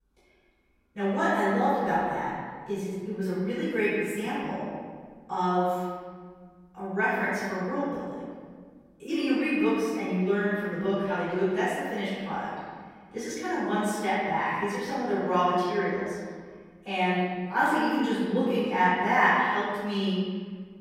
Now, what I loved about that is it, it was a really great example of a reference for world building. You know, you read books and you learn from the book how they do it, but that's the finished product. This is kind of one step back. These are some of the raw materials, and honestly, even just looking at that helped me